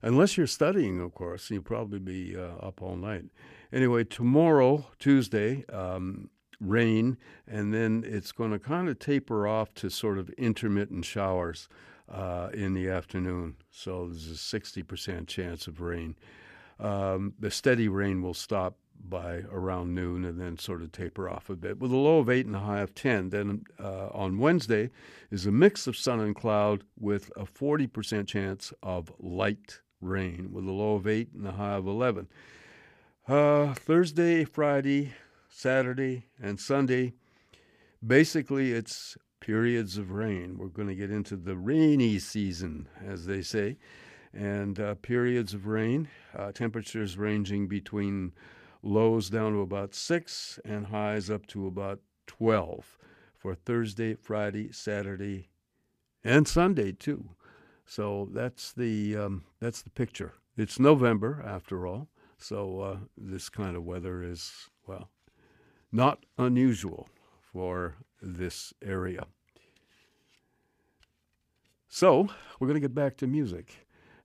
Unless you're studying, of course, you'll probably be uh, up all night. Anyway, tomorrow, Tuesday, um, Rain and then it's going to kind of taper off to sort of intermittent showers uh, in the afternoon. So there's a 60% chance of rain. Um, the steady rain will stop by around noon and then sort of taper off a bit with a low of 8 and a high of 10. Then uh, on Wednesday is a mix of sun and cloud with a 40% chance of light rain with a low of 8 and a high of 11. Uh, Thursday, Friday, Saturday and Sunday. basically it's periods of rain. We're going to get into the rainy season, as they say, and uh, periods of rain, uh, temperatures ranging between lows down to about six and highs up to about 12 for Thursday, Friday, Saturday, and Sunday too. So that's the, um, that's the picture. It's November after all, so uh, this kind of weather is well, not unusual for this area. So, we're going to get back to music.